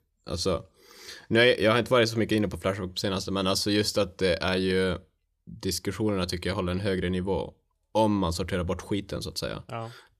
Alltså, nej, jag har inte varit så mycket inne på Flashback på senaste, men alltså just att det är ju, diskussionerna tycker jag håller en högre nivå. Om man sorterar bort skiten så att säga. Ja.